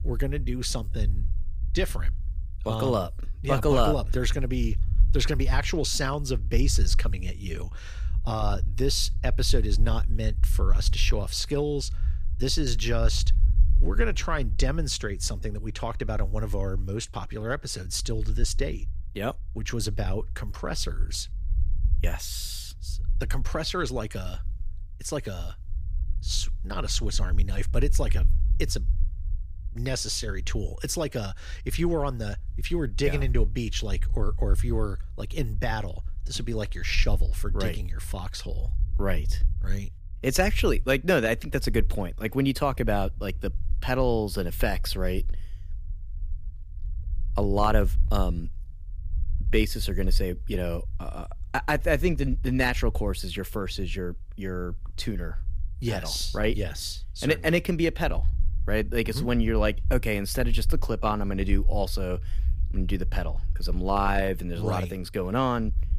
we're going to do something different. Buckle um, up. Yeah, buckle, buckle up. up. There's going to be there's going to be actual sounds of basses coming at you. Uh, this episode is not meant for us to show off skills. This is just we're going to try and demonstrate something that we talked about in one of our most popular episodes still to this date. Yep, which was about compressors. Yes. The compressor is like a, it's like a, not a Swiss army knife, but it's like a, it's a necessary tool. It's like a, if you were on the, if you were digging yeah. into a beach, like, or, or if you were like in battle, this would be like your shovel for right. digging your foxhole. Right. Right. It's actually like, no, I think that's a good point. Like when you talk about like the pedals and effects, right? A lot of, um, bassists are going to say, you know, uh, I, th- I think the, the natural course is your first is your your tuner yes. pedal, right? Yes, certainly. and it and it can be a pedal, right? Like mm-hmm. it's when you're like, okay, instead of just the clip on, I'm going to do also, I'm going to do the pedal because I'm live and there's a right. lot of things going on.